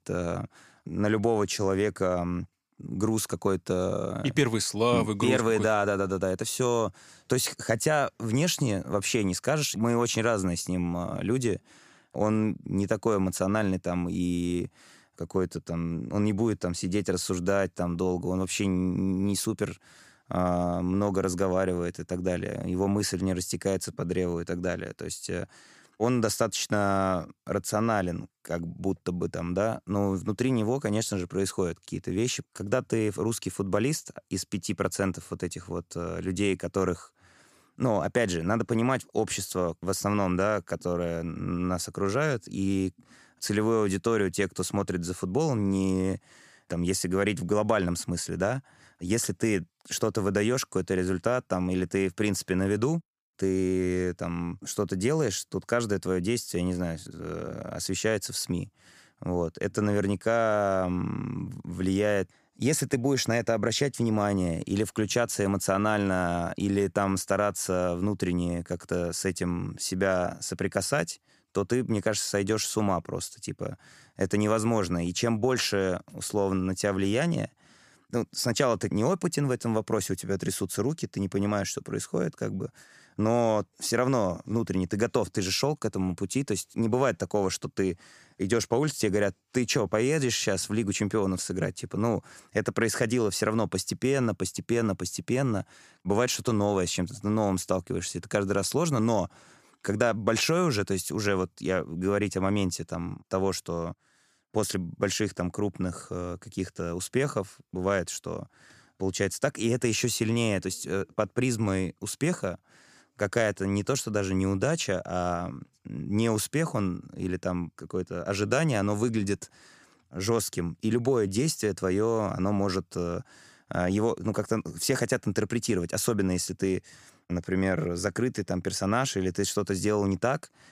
на любого человека груз какой-то... И первые славы, первые, груз Первые, да, да, да, да, да, это все... То есть, хотя внешне вообще не скажешь, мы очень разные с ним люди, он не такой эмоциональный там и какой-то там... Он не будет там сидеть, рассуждать там долго, он вообще не супер много разговаривает и так далее, его мысль не растекается по древу и так далее, то есть... Он достаточно рационален, как будто бы там, да, но внутри него, конечно же, происходят какие-то вещи. Когда ты русский футболист из пяти процентов вот этих вот людей, которых, ну, опять же, надо понимать общество в основном, да, которое нас окружает, и целевую аудиторию, те, кто смотрит за футболом, не, там, если говорить в глобальном смысле, да, если ты что-то выдаешь, какой-то результат там, или ты, в принципе, на виду, ты там что-то делаешь, тут каждое твое действие, я не знаю, освещается в СМИ. Вот. Это наверняка влияет... Если ты будешь на это обращать внимание или включаться эмоционально, или там стараться внутренне как-то с этим себя соприкасать, то ты, мне кажется, сойдешь с ума просто. Типа, это невозможно. И чем больше, условно, на тебя влияние, ну, сначала ты не опытен в этом вопросе, у тебя трясутся руки, ты не понимаешь, что происходит, как бы. Но все равно внутренне ты готов, ты же шел к этому пути. То есть не бывает такого, что ты идешь по улице, тебе говорят, ты что, поедешь сейчас в Лигу Чемпионов сыграть? Типа, ну, это происходило все равно постепенно, постепенно, постепенно. Бывает что-то новое, с чем-то новым сталкиваешься. Это каждый раз сложно, но когда большой, уже, то есть, уже вот я говорить о моменте там, того, что после больших там крупных каких-то успехов бывает, что получается так, и это еще сильнее, то есть под призмой успеха какая-то не то, что даже неудача, а не успех он или там какое-то ожидание, оно выглядит жестким и любое действие твое, оно может его ну как-то все хотят интерпретировать, особенно если ты, например, закрытый там персонаж или ты что-то сделал не так,